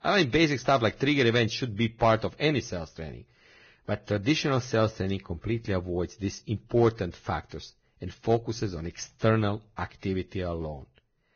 I mean, basic stuff like trigger events should be part of any sales training. But traditional sales training completely avoids these important factors and focuses on external activity alone.